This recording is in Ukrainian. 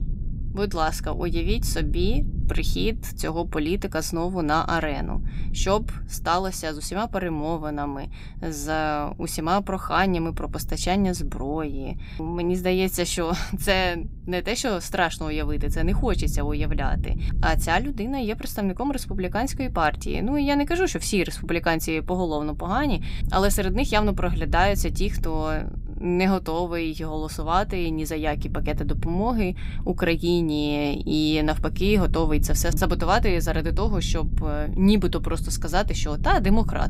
будь ласка, уявіть собі прихід цього політика знову на арену. Щоб сталося з усіма перемовинами, з усіма проханнями про постачання зброї. Мені здається, що це. Не те, що страшно уявити, це не хочеться уявляти. А ця людина є представником республіканської партії. Ну і я не кажу, що всі республіканці поголовно погані, але серед них явно проглядаються ті, хто не готовий голосувати ні за які пакети допомоги Україні, і навпаки, готовий це все заботувати заради того, щоб нібито просто сказати, що та